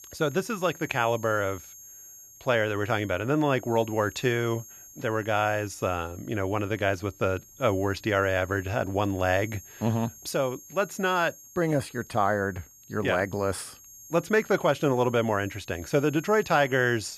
So this is like the caliber of. Player that we're talking about. And then, like World War II, there were guys, um, you know, one of the guys with the a worst DRA average had one leg. Mm-hmm. So let's not bring us your tired, your yeah. legless. Let's make the question a little bit more interesting. So the Detroit Tigers